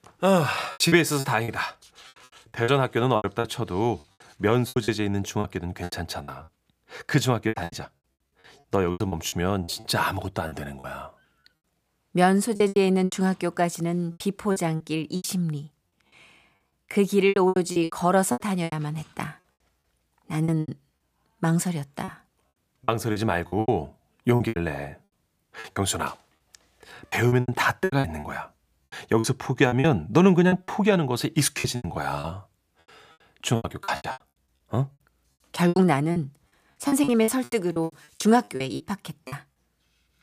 아, 집에 있어서 다행이다. 대전 학교는 어렵다 쳐도 면 소재지에 있는 중학교는 괜찮잖아. 그 중학교에 다니자. 너 여기서 멈추면 진짜 아무것도 안 되는 거야. 면 소재지에 있는 중학교까지는 비포장길 20리. 그 길을 오로지 걸어서 다녀야만 했다. 나는 망설였다. 망설이지 말고 용기를 내. 경순아. 배우면은 다 때가 있는 거야. 여기서 포기하면 너는 그냥 포기하는 것에 익숙해지는 거야. 중학교 가자, 어? 결국 나는 선생님의 설득으로 중학교에 입학했다.